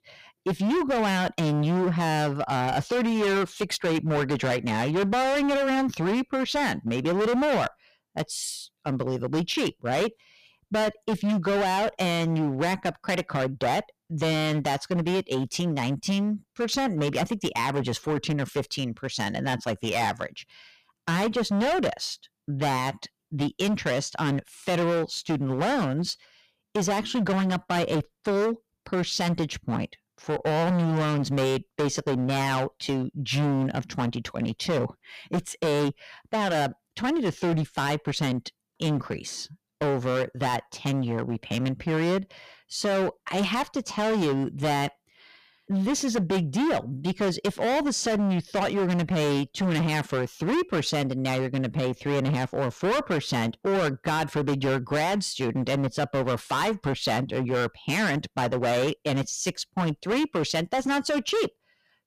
If you go out and you have a 30-year fixed rate mortgage right now, you're borrowing at around 3%, maybe a little more. That's unbelievably cheap, right? But if you go out and you rack up credit card debt, then that's going to be at 18-19%, maybe I think the average is 14 or 15% and that's like the average. I just noticed that the interest on federal student loans is actually going up by a full percentage point for all new loans made basically now to June of 2022 it's a about a 20 to 35% increase over that 10-year repayment period so i have to tell you that this is a big deal because if all of a sudden you thought you were going to pay two and a half or three percent and now you're going to pay three and a half or four percent, or God forbid, you're a grad student and it's up over five percent, or you're a parent, by the way, and it's 6.3 percent, that's not so cheap.